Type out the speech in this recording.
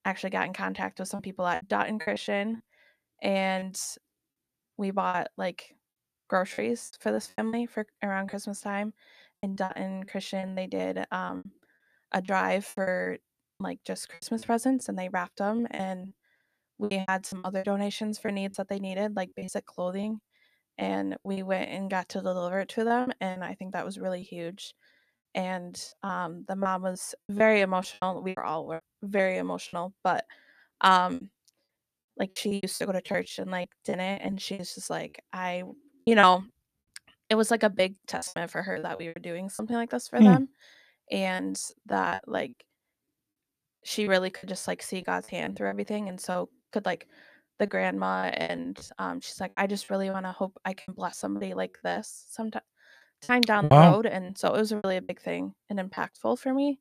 actually got in contact with some people at dutton christian and we bought like groceries for this family for around christmas time and dutton christian they did um a drive for like just christmas presents and they wrapped them and we had some other donations for needs that they needed like basic clothing and we went and got to deliver it to them and i think that was really huge and um, the mom was very emotional we are all were very emotional but um like she used to go to church and like didn't and she's just like i you know it was like a big testament for her that we were doing something like this for mm. them and that like she really could just like see god's hand through everything and so could like the grandma and um, she's like i just really want to hope i can bless somebody like this sometime time down the wow. road and so it was a really a big thing and impactful for me